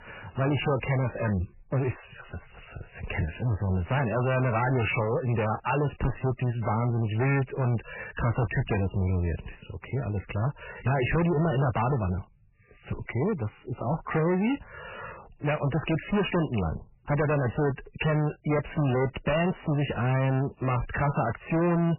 weil ich höre FM. Und ich was, was ist denn KNFM, Was soll denn das sein? Er so, ja, eine Radioshow, in der alles passiert, die ist wahnsinnig wild und krasser Typ, der das moderiert. Und ich so, okay, alles klar. Ja, ich höre die immer in der Badewanne. Ich so, okay, das ist auch crazy. Ja, und das geht vier Stunden lang. Hat er dann erzählt, Ken Jepsen lädt Bands zu sich ein, macht krasse Aktionen,